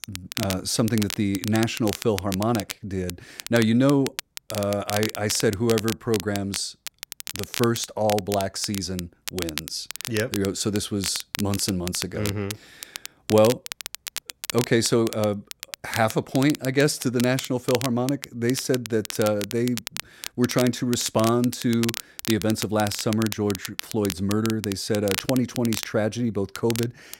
something that the National Philharmonic did. Now, you know, uh, I, I said whoever programs the first all black season wins, yeah. So, this was months and months ago. Mm-hmm. Well, okay, so uh, half a point i guess to the national philharmonic they said that uh, they were trying to respond to the events of last summer george floyd's murder they said a 2020's tragedy both covid